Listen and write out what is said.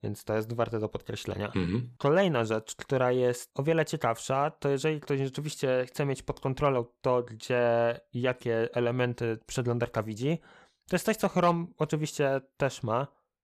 więc to jest warte do podkreślenia. Mhm. Kolejna rzecz, która jest o wiele ciekawsza, to jeżeli ktoś rzeczywiście chce mieć pod kontrolą to, gdzie, jakie elementy przeglądarka widzi, to jest coś, co Chrome oczywiście też ma.